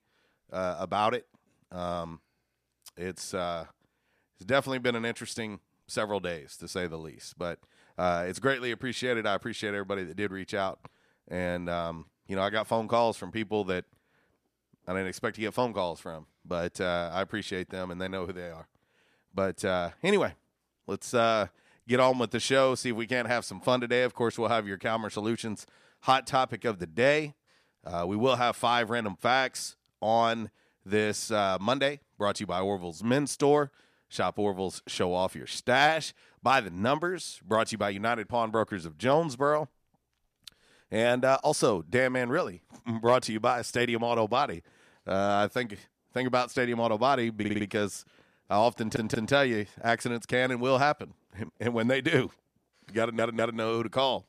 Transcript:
uh, about it. Um, it's uh, it's definitely been an interesting several days to say the least. But uh, it's greatly appreciated. I appreciate everybody that did reach out, and um, you know, I got phone calls from people that I didn't expect to get phone calls from, but uh, I appreciate them, and they know who they are. But uh, anyway, let's uh, get on with the show. See if we can't have some fun today. Of course, we'll have your Calmer Solutions hot topic of the day. Uh, we will have five random facts on this uh, Monday. Brought to you by Orville's Men's Store. Shop Orville's. Show off your stash. Buy the numbers. Brought to you by United Pawnbrokers of Jonesboro. And uh, also, damn man, really. Brought to you by Stadium Auto Body. I uh, think think about Stadium Auto Body because. I often tell you accidents can and will happen. And when they do, you got to know who to call